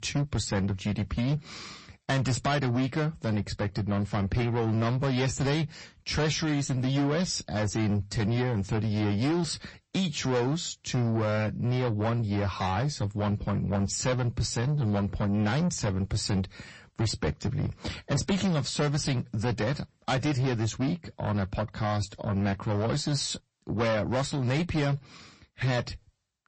of gdp and despite a weaker than expected non-farm payroll number yesterday, treasuries in the US, as in 10-year and 30-year yields, each rose to uh, near one-year highs of 1.17% and 1.97%, respectively. And speaking of servicing the debt, I did hear this week on a podcast on Macro Voices where Russell Napier had